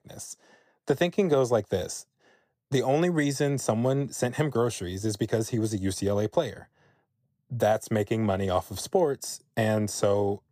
the thinking goes like this the only reason someone sent him groceries is because he was a ucla player that's making money off of sports and so